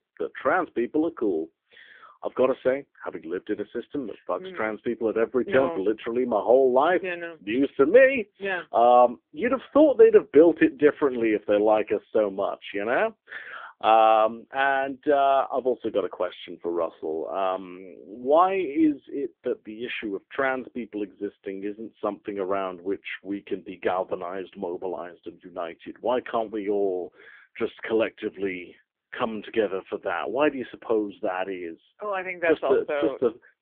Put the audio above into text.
that trans people are cool. I've got to say, having lived in a system that fucks mm. trans people at every turn no. for literally my whole life, yeah, no. it's news to me. Yeah. Um, you'd have thought they'd have built it differently if they like us so much, you know. Um, and uh, I've also got a question for Russell. Um, why is it that the issue of trans people existing isn't something around which we can be galvanized, mobilized, and united? Why can't we all just collectively? come together for that why do you suppose that is oh i think that's just a,